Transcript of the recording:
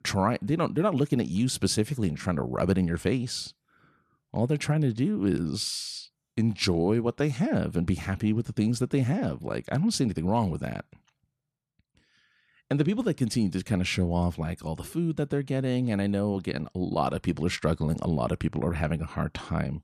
trying they don't they're not looking at you specifically and trying to rub it in your face all they're trying to do is enjoy what they have and be happy with the things that they have like i don't see anything wrong with that and the people that continue to kind of show off like all the food that they're getting and i know again a lot of people are struggling a lot of people are having a hard time